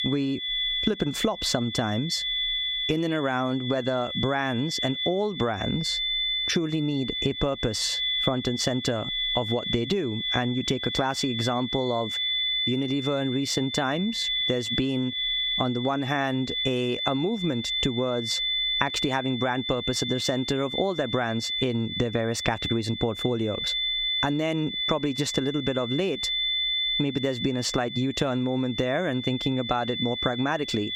we flip and flop sometimes in and around whether brands and all brands truly need a purpose. Front and center of what they do. And you take a classic example of Unilever in recent times. There's been, on the one hand, a, a movement towards actually having brand purpose at the center of all their brands in their various categories and portfolios. And then, probably just a little bit of late, maybe there's been a slight U turn moment there and thinking about it more pragmatically.